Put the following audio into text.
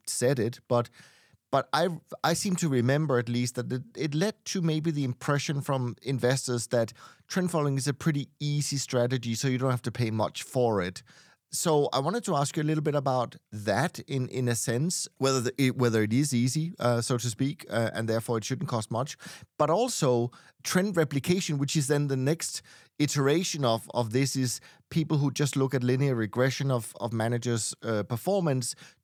said it, but but I I seem to remember at least that it, it led to maybe the impression from investors that trend following is a pretty easy strategy, so you don't have to pay much for it so i wanted to ask you a little bit about that in, in a sense whether the, whether it is easy uh, so to speak uh, and therefore it shouldn't cost much but also trend replication which is then the next iteration of, of this is people who just look at linear regression of, of managers uh, performance